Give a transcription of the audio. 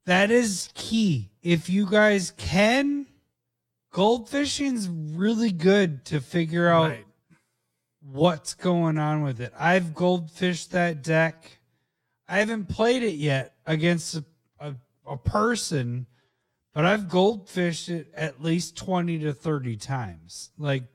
that is key if you guys can goldfishing's really good to figure out right. what's going on with it i've goldfished that deck i haven't played it yet against a, a, a person but i've goldfished it at least 20 to 30 times like